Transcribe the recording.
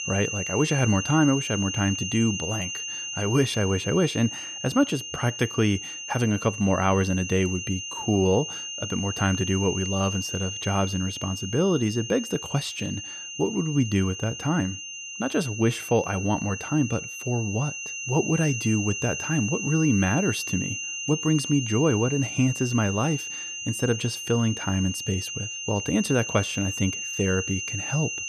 right? Like, I wish I had more time. I wish I had more time to do blank. I wish, I wish, I wish. And as much as practically having a couple more hours in a day would be cool, a bit more time to do what we love instead of jobs and responsibilities, it begs the question what would we do with that time? Not just wishful, I want more time, but for what? What would I do with that time? What really matters to me? What brings me joy? What enhances my life instead of just filling time and space with? Well, to answer that question, I think therapy can help.